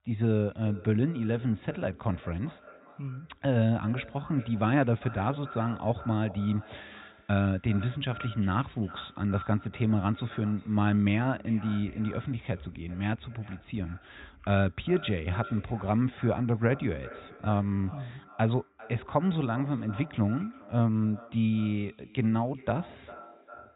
diese äh, Berlin 11 Satellite Conference mhm. äh, angesprochen, die war ja dafür da sozusagen auch mal die den wissenschaftlichen Nachwuchs an das ganze Thema heranzuführen, mal mehr in die, in die Öffentlichkeit zu gehen, mehr zu publizieren. Äh, PeerJ hat ein Programm für Undergraduates. Ähm, mhm. Also, es kommen so langsam Entwicklungen, ähm, die genau das.